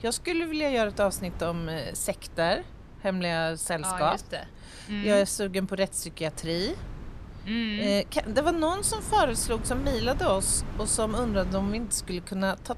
jag skulle vilja göra ett avsnitt om eh, sekter, hemliga sällskap. Ja, just det. Mm. Jag är sugen på rättspsykiatri. Mm. Eh, det var någon som föreslog, som föreslog, milade oss och som undrade om vi inte skulle kunna ta